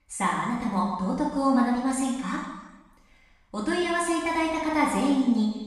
さあ、あなたも道徳を学びませんかお問い合わせいただいた方全員に